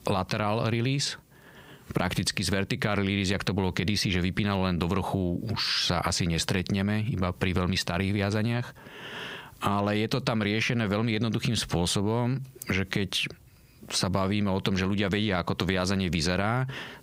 lateral release. Prakticky z vertical release, jak to bolo kedysi, že vypínalo len do vrchu, už sa asi nestretneme, iba pri veľmi starých viazaniach. Ale je to tam riešené veľmi jednoduchým spôsobom, že keď sa bavíme o tom, že ľudia vedia, ako to viazanie vyzerá,